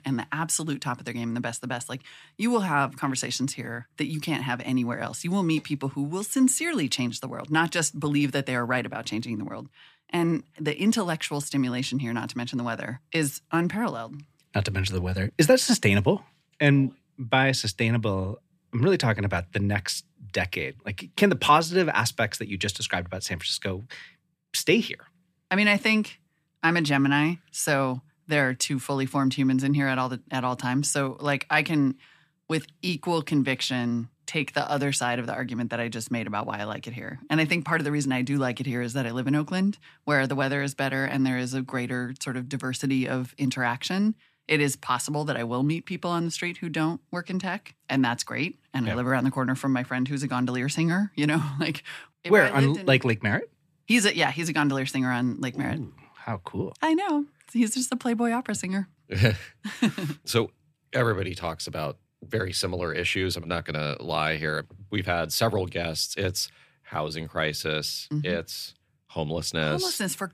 and the absolute top of their game and the best the best like you will have conversations here that you can't have anywhere else you will meet people who will sincerely change the world not just believe that they are right about changing the world and the intellectual stimulation here not to mention the weather is unparalleled not to mention the weather is that sustainable and by sustainable i'm really talking about the next decade like can the positive aspects that you just described about san francisco stay here I mean I think I'm a Gemini so there are two fully formed humans in here at all the, at all times so like I can with equal conviction take the other side of the argument that I just made about why I like it here and I think part of the reason I do like it here is that I live in Oakland where the weather is better and there is a greater sort of diversity of interaction it is possible that I will meet people on the street who don't work in tech and that's great and yep. I live around the corner from my friend who's a gondolier singer you know like where on in- like Lake Merritt He's a yeah he's a gondolier singer on Lake Merritt. Ooh, how cool! I know he's just a playboy opera singer. so everybody talks about very similar issues. I'm not going to lie here. We've had several guests. It's housing crisis. Mm-hmm. It's homelessness. Homelessness for